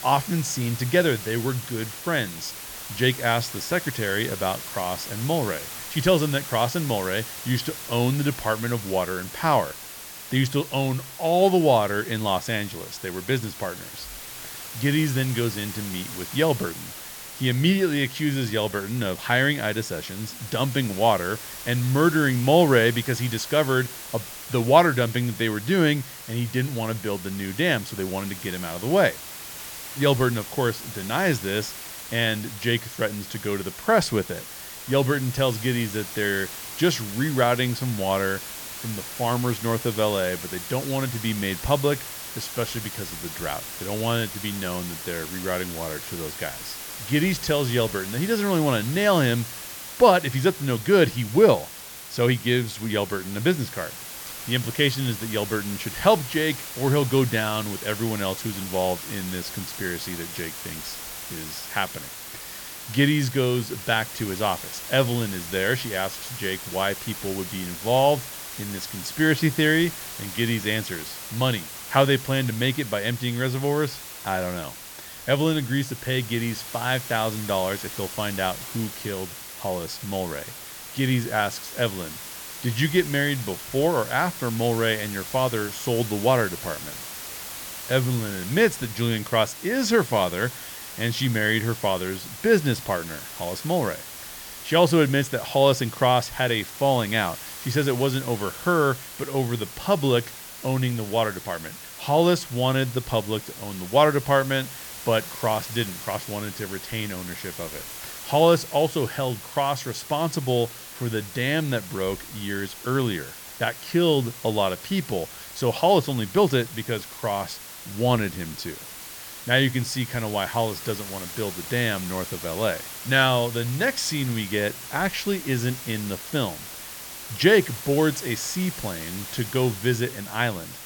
often seen together. They were good friends. Jake asks the secretary about Cross and Mulray. She tells him that Cross and Mulray used to own the Department of Water and Power. They used to own all the water in Los Angeles. They were business partners. Giddies then goes in to meet with Yelburton. He immediately accuses Yelburton of hiring Ida Sessions, dumping water, and murdering Mulray because he discovered a the Water dumping that they were doing, and he didn't want to build the new dam, so they wanted to get him out of the way. Yelburton, of course, denies this, and Jake threatens to go to the press with it. Yelburton tells Giddies that they're just rerouting some water from the farmers north of LA, but they don't want it to be made public, especially because of the drought. They don't want it to be known that they're rerouting water to those guys. Giddies tells Yelburton that he doesn't really want to nail him, but if he's up to no good, he will. So he gives Yelburton a business card. The implication is that Yelburton should help Jake or he'll go down with everyone else who's involved in this conspiracy that Jake thinks is happening. Giddies goes back to his office. Evelyn is there. She asks Jake why people would be involved in this conspiracy theory, and Giddies answers, Money. How they plan to make it by emptying reservoirs? I don't know. Evelyn agrees to pay Giddies $5,000 if he'll find out who killed Hollis Mulray. Giddies asks Evelyn, did you get married before or after Mulray and your father sold the water department? Evelyn admits that Julian Cross is her father and she married her father's business partner, Hollis Mulray. She also admits that Hollis and Cross had a falling out. She says it wasn't over her, but over the public owning the water department. Hollis wanted the public to own the water department. But Cross didn't. Cross wanted to retain ownership of it. Hollis also held Cross responsible for the dam that broke years earlier. That killed a lot of people. So Hollis only built it because Cross wanted him to. Now you can see kind of why Hollis doesn't want to build the dam north of LA. Now, the next scene we get actually isn't in the film. Jake boards a seaplane to go visit an island.